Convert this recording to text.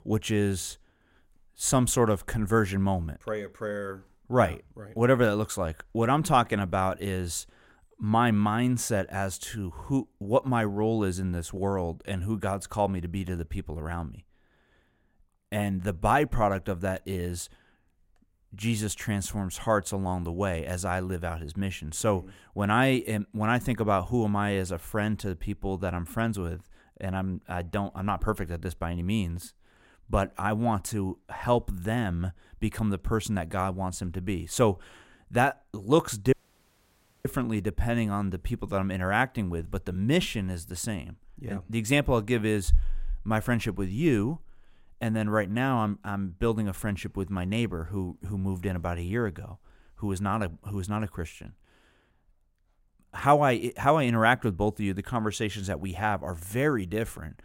which is some sort of conversion moment pray a prayer right yeah, right whatever that looks like what I'm talking about is my mindset as to who what my role is in this world and who God's called me to be to the people around me and the byproduct of that is Jesus transforms hearts along the way as I live out his mission so when I am when I think about who am I as a friend to the people that I'm friends with and I'm I don't I'm not perfect at this by any means, but I want to help them become the person that God wants them to be. so that looks differently depending on the people that I'm interacting with but the mission is the same yeah. the example I'll give is my friendship with you and then right now'm I'm, I'm building a friendship with my neighbor who who moved in about a year ago who is not a who is not a Christian how I how I interact with both of you the conversations that we have are very different